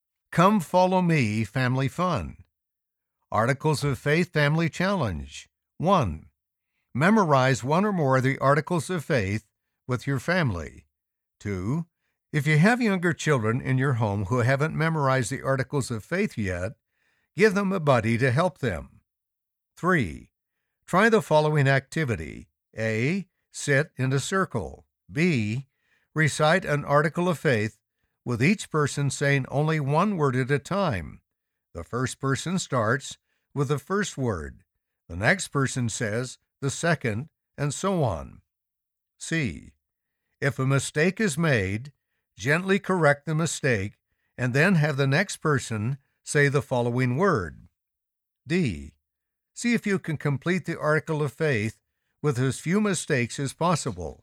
Come Follow Me Family Fun Articles of Faith Family Challenge. 1. Memorize one or more of the Articles of Faith with your family. 2. If you have younger children in your home who haven't memorized the Articles of Faith yet, give them a buddy to help them. 3. Try the following activity. A. Sit in a circle. B. Recite an article of faith with each person saying only one word at a time. The first person starts with the first word, the next person says the second, and so on. C. If a mistake is made, gently correct the mistake and then have the next person say the following word. D. See if you can complete the article of faith with as few mistakes as possible.